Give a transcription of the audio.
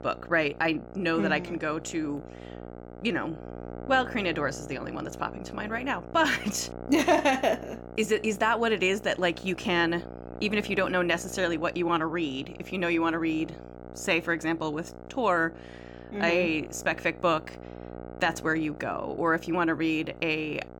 book, right? I know that mm-hmm. I can go to, you know, well, Karina Adores is the only one that's popping to mind right now, but is it—is that what it is that like you can? Even if you don't know necessarily what you want to read, if you know you want to read, say for example with Tor, mm-hmm. a specfic book, that's where you go. Or if you want to read a